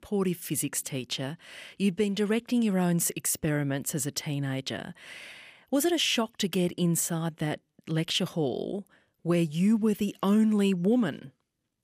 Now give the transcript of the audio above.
physics teacher, you'd been directing your own experiments as a teenager. Was it a shock to get inside that lecture hall where you were the only woman?